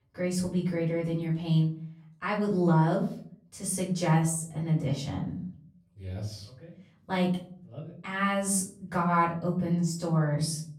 Grace will be greater than your pain. I would love to suggest an addition. Yes. Okay. Like love it. as God opens doors